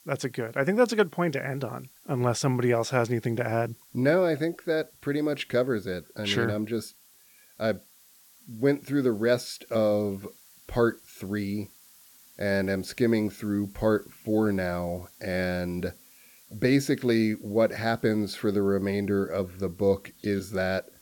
that's a good. I think that's a good point to end on unless somebody else has anything to add. No, I think that pretty much covers it. I sure. mean, I'm just I went through the rest of part 3 and I'm skimming through part 4 now and basically what happens for the remainder of the book is that